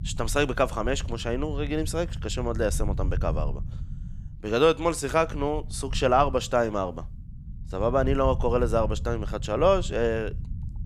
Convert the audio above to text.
שאתה משחק בקו 5, כמו שהיינו רגילים לשחק, קשה מאוד ליישם אותם בקו 4. בגדול אתמול שיחקנו סוג של 4-2-4, סבבה? אני לא קורא